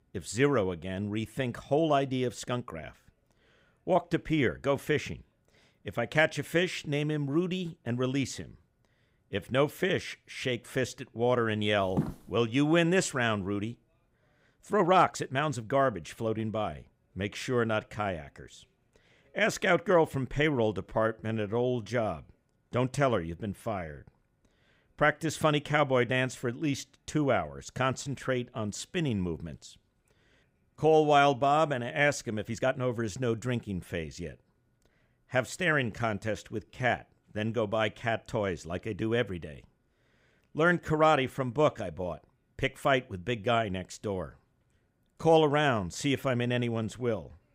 If zero again, rethink whole idea of skunk graph. Walk to pier. Go fishing. If I catch a fish, name him Rudy and release him. If no fish, shake fist at water and yell, "Will you win this round, Rudy?" Throw rocks at mounds of garbage floating by. Make sure not kayakers. Ask out girl from payroll department at old job. Don't tell her you've been fired. Practice funny cowboy dance for at least 2 hours. Concentrate on spinning movements. Call Wild Bob and ask him if he's gotten over his no drinking phase yet. Have staring contest with cat, then go buy cat toys like I do every day. Learn karate from book I bought. Pick fight with big guy next door. Call around, see if I'm in anyone's will.